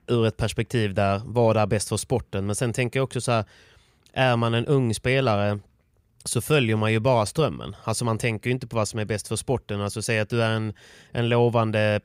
ur ett perspektiv där, vad det är bäst för sporten? Men sen tänker jag också så här. är man en ung spelare så följer man ju bara strömmen. Alltså man tänker ju inte på vad som är bäst för sporten. Alltså säga att du är en, en lovande